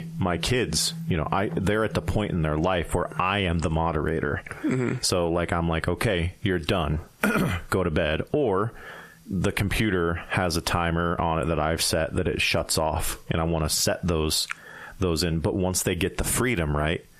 my kids. You know, I they're at the point in their life where I am the moderator. Mm-hmm. So, like, I'm like, okay, you're done. Go to bed, or the computer has a timer on it that I've set that it shuts off, and I want to set those those in. But once they get the freedom, right.